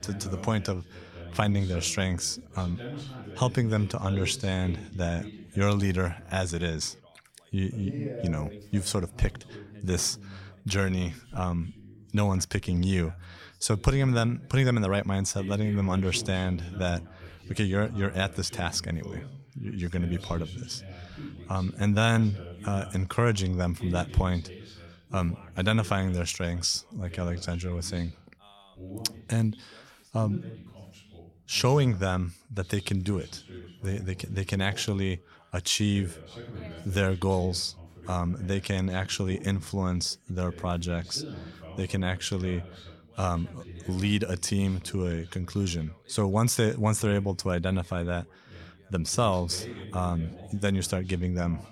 to, to the point of finding their strengths, um, helping them to understand that you're a leader as it is. you, you, you know, you've sort of picked this journey. Um, no one's picking you. so putting them, putting them in the right mindset, letting them understand that, okay, you're, you're at this task anyway. you're going to be part of this. Um, and then uh, encouraging them from that point. Um, identifying their strengths like Alexandra was saying and um, showing them that they can do it they, they, can, they can actually achieve their goals um, they can actually influence their projects they can actually um, lead a team to a conclusion so once they once they're able to identify that themselves um, then you start giving them